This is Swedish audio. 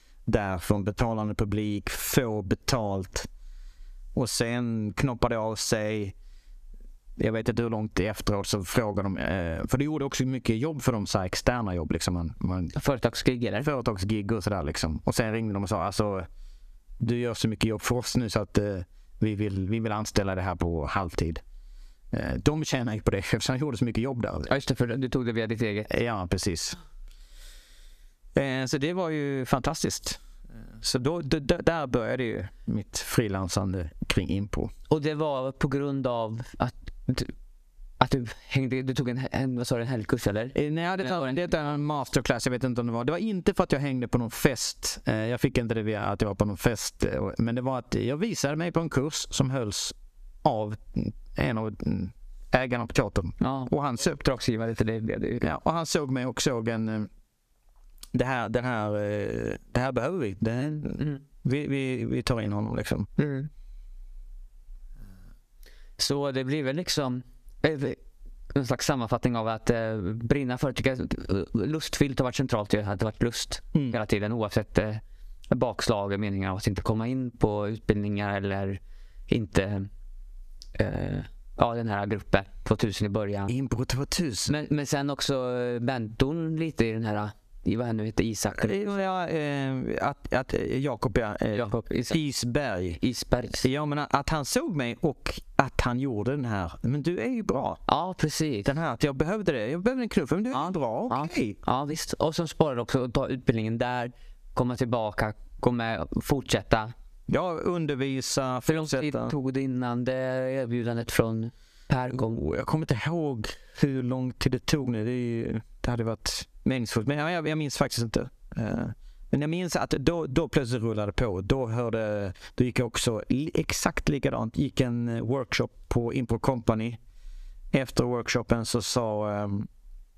där från betalande publik, få betalt. Och sen knoppade jag av sig. Jag vet inte hur långt i efteråt, så frågade de, för det gjorde också mycket jobb för de såhär externa jobb liksom man, man... Företagsgig Företagsgiger och sådär liksom. Och sen ringde de och sa alltså, du gör så mycket jobb för oss nu så att eh, vi vill, vi vill anställa det här på halvtid. De tjänar ju på det, eftersom de jag gjorde så mycket jobb där. Ja just det, för du tog det via ditt eget. Ja, precis. Mm. Så det var ju fantastiskt. Mm. Så då, då, där började ju mitt frilansande kring Inpo. Och det var på grund av att att du hängde, du tog en, vad sa en, en, en helgkurs eller? Nej, det var en masterclass, jag vet inte om det var. Det var inte för att jag hängde på någon fest. Jag fick inte det via att jag var på någon fest. Men det var att jag visade mig på en kurs som hölls av en av ägarna på teatern. Ja. Och han uppdragsgivare också inte, det, det, det. Ja, och han såg mig och såg en... Det här, det här, det här behöver vi. Det här. Vi, vi, vi tar in honom liksom. Mm. Så det blir väl liksom, äh, en slags sammanfattning av att äh, brinna för, tycker jag, äh, lustfilt har varit centralt i att det varit lust mm. hela tiden oavsett äh, bakslag, meningar om att inte komma in på utbildningar eller inte, äh, ja den här gruppen, 2000 i början In på 2000? Men, men sen också äh, benton lite i den här, i vad han nu heter Isak. Ja, äh, att, att Jakob, äh, ja. Is- isberg. isberg Ja, men att han såg mig och att han gjorde den här, men du är ju bra. Ja, precis. Den här att jag behövde det, jag behövde en knuff, men du är ja, bra, okej. Okay. Ja, ja visst. Och som sparade också, att ta utbildningen där, komma tillbaka, gå med, fortsätta. Ja, undervisa, fortsätta. Hur tog det innan? Det erbjudandet från Perkom. Oh, jag kommer inte ihåg hur lång tid det tog nu, det ju, det hade varit meningsfullt, men jag, jag minns faktiskt inte. Men jag minns att då, då plötsligt rullade det på. Då hörde, då gick också, exakt likadant, gick en workshop på Impro Company. Efter workshopen så sa